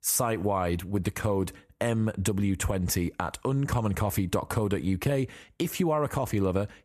site wide with the code MW20 at uncommoncoffee.co.uk. If you are a coffee lover,